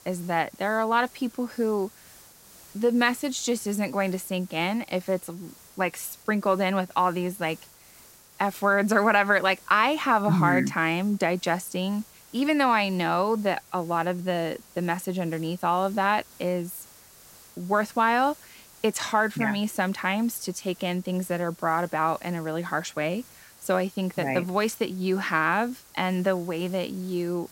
is that there are a lot of people who the message just isn't going to sink in if it's like sprinkled in with all these like f-words or whatever. Like I have a mm-hmm. hard time digesting even though I know that a lot of the the message underneath all of that is worthwhile. It's hard for yeah. me sometimes to take in things that are brought about in a really harsh way. So I think that nice. the voice that you have and the way that you